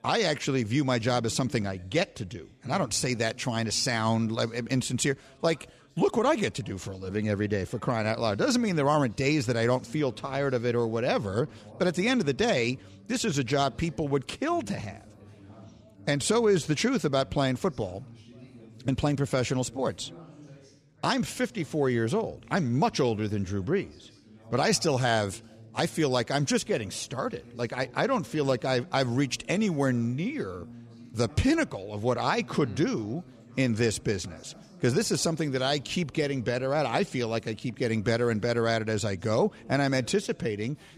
I actually view my job as something I get to do. And I don't say that trying to sound insincere. Like, look what I get to do for a living every day, for crying out loud. It doesn't mean there aren't days that I don't feel tired of it or whatever. But at the end of the day, this is a job people would kill to have. And so is the truth about playing football and playing professional sports. I'm 54 years old. I'm much older than Drew Brees, but I still have, I feel like I'm just getting started. Like, I, I don't feel like I've, I've reached anywhere near the pinnacle of what I could do in this business because this is something that I keep getting better at. I feel like I keep getting better and better at it as I go. And I'm anticipating